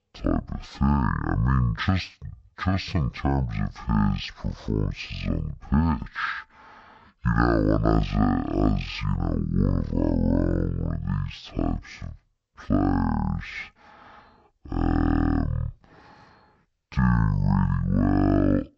type of thing. I mean, just just in terms of his performances on the pitch, you know, and as, a, as you know, one of our own, one of these types of players um, doing really well.